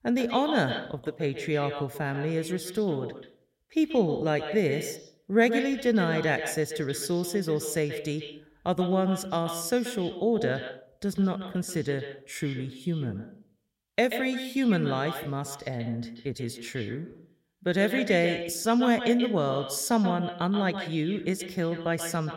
and the honor of the patriarchal family is restored. People like this, regularly denied access to resources or safety, are the ones our social order does not consider truly human. Every human life must end, it is true. But every day, somewhere in the world, someone unlike you is killed by